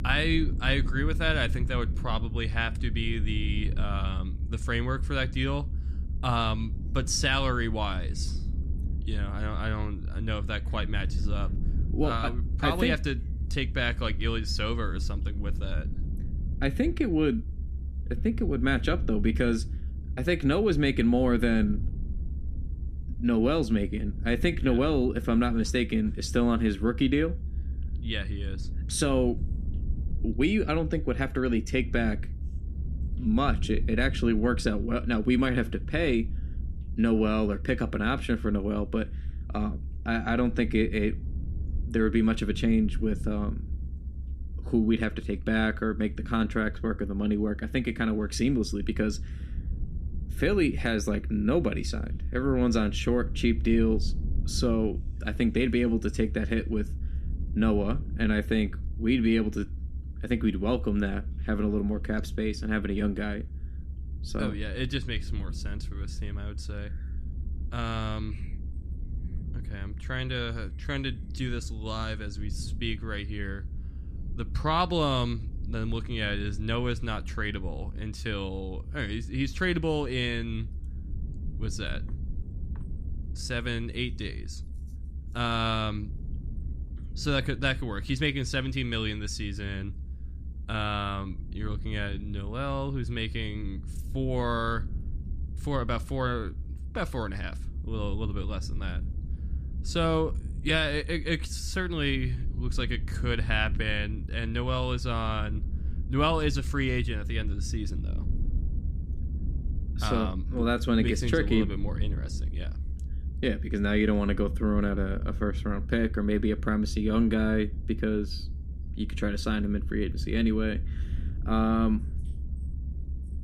I agree with that. I think that would probably have to be the um the framework for that deal, um. But salary wise, you know, I don't, I don't know if that quite matches up. Well, uh, probably think, have to take back like Ily Sover or something with that. I think it would, I think it would match up though because I think Noah's making more than Noel's making. I think yeah. Noel, if I'm not mistaken, is still on his rookie deal. Yeah, he is. So we, I don't think, would have to really take back much. It, it actually works out well. Now we might have to pay. Noel or pick up an option for Noel, but um I, I don't think it, it there would be much of a change with um who we'd have to take back or make the contracts work or the money work. I think it kind of works seamlessly because Philly has like nobody signed. Everyone's on short, cheap deals. So I think they'd be able to take that hit with Noah. And I think we'd be able to I think we'd welcome that, having a little more cap space and having a young guy. So. Oh, yeah, it just makes more sense for this team, I would say. Um Okay, I'm trying to uh, trying to do this live as we speak right here. The problem that I'm looking at is Noah's not tradable until he's he's tradable in what's that seven, eight days. Um so that could that could work. He's making 17 million this season. Um, you're looking at Noel, who's making four, four about four, about four and a half, a little, a little bit less than that. So yeah, it, it certainly looks like it could happen. And Noel is on. Noel is a free agent at the end of the season, though. So um, well, that's when it gets tricky, a little bit more interesting. Yeah, yeah, because now you don't want to go throwing out a, a first round pick or maybe a promising young guy because. You could try to sign him in free agency anyway. Um,